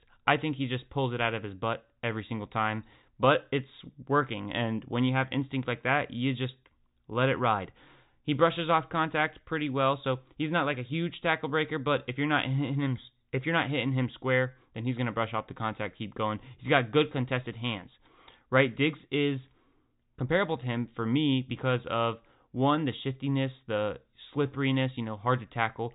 I think he just pulls it out of his butt every single time but it's working and when you have instinct like that, you just let it ride. He brushes off contact pretty well so he's not like a huge tackle breaker but if you're not hitting him if you're not hitting him square then he's gonna brush off the contact keep going. He's got good contested hands right Diggs is comparable to him for me because of one the shiftiness the slipperiness you know hard to tackle